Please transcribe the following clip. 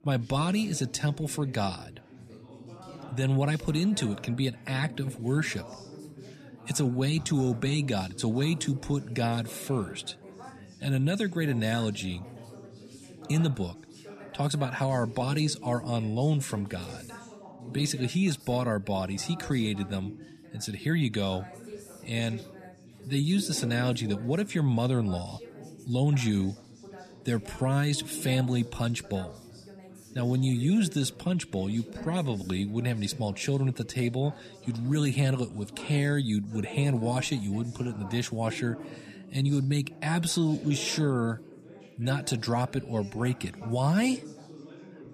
my body is a temple for God, then what I put into it can be an act of worship. It's a way to obey God. It's a way to put God first. And another great analogy in the book talks about how our bodies are on loan from God. Basically, he has bought our bodies. He created them and said, here you go. And they use this analogy that what if your mother-in-law loaned you their prized family punch bowl? Now, when you use this punch bowl, you probably wouldn't have any small children at the table. You'd really handle it with care. You would hand wash it. You wouldn't put it in the dishwasher and you would make absolutely sure not to drop it or break it. Why?